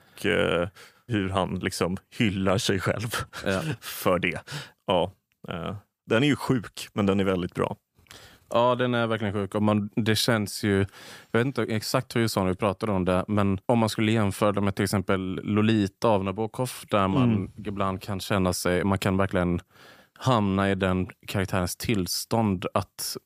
Eh, hur han liksom hyllar sig själv ja. för det. Ja. Den är ju sjuk, men den är väldigt bra. Ja, den är verkligen sjuk. Man, det känns ju... Jag vet inte exakt hur det vi pratade om det. Men om man skulle jämföra det med till exempel Lolita av Nabokov- Där mm. man ibland kan känna sig... Man kan verkligen hamna i den karaktärens tillstånd. Att